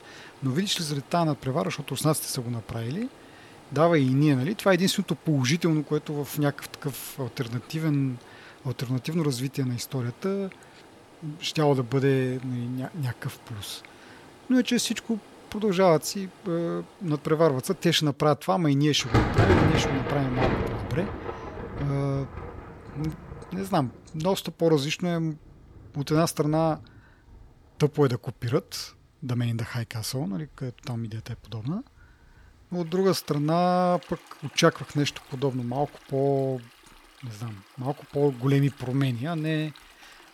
Но видиш ли заради тази надпревара, защото оснаците са го направили, дава и ние. Нали? Това е единственото положително, което в някакъв такъв альтернативен, альтернативно развитие на историята ще да бъде някакъв ня, плюс. Но е, че всичко Продължават си, е, надпреварват се. Те ще направят това, ма и ние ще го направим, а ние ще го направим малко по-добре. Е, не, не знам, доста по-различно е. От една страна, тъпо е да копират, да меню да хай каса, нали, където там идеята е подобна. Но от друга страна, пък очаквах нещо подобно. Малко по. не знам, малко по-големи промени, а не